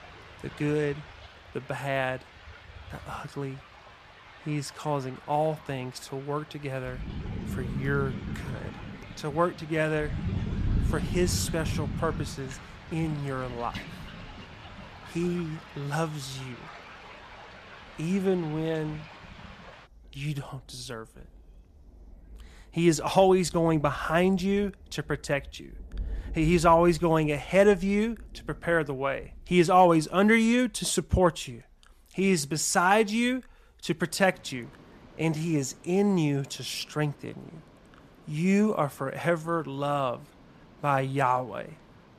the good, the bad, the ugly. He's causing all things to work together for your good, to work together for His special purposes in your life. He loves you even when you don't deserve it. He is always going behind you to protect you. He is always going ahead of you to prepare the way. He is always under you to support you. He is beside you to protect you. And He is in you to strengthen you. You are forever loved by Yahweh,